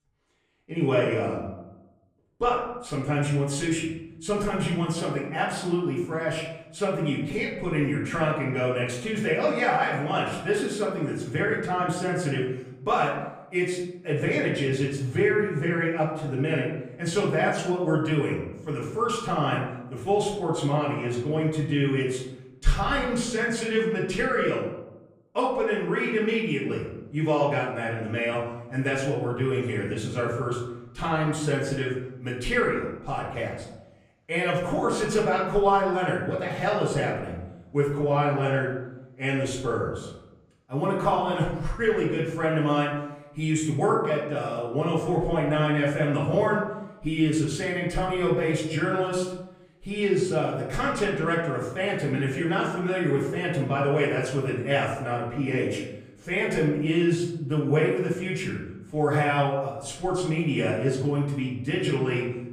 Anyway, uh, but sometimes you want sushi. Sometimes you want something absolutely fresh, something you can't put in your trunk and go next Tuesday, oh yeah, I have lunch. This is something that's very time sensitive, but its advantage is it's very, very up to the minute. And so that's what we're doing. For the first time, the Full Sports Monty is going to do its time sensitive material. Open and read immediately. You've all gotten that in the mail. And that's what we're doing here. This is our first time sensitive material podcast. And of course, it's about Kawhi Leonard. What the hell is happening with Kawhi Leonard and the Spurs? I want to call in a really good friend of mine. He used to work at uh, 104.9 FM The Horn. He is a San Antonio based journalist. He is uh, the content director of Phantom. And if you're not familiar with Phantom, by the way, that's with an F, not a PH. Phantom is the wave of the future for how uh, sports media is going to be digitally